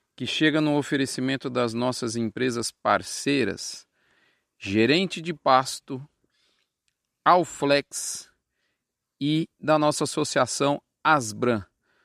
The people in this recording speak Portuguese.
que chega no oferecimento das nossas empresas parceiras, Gerente de Pasto, Alflex e da nossa associação Asbran,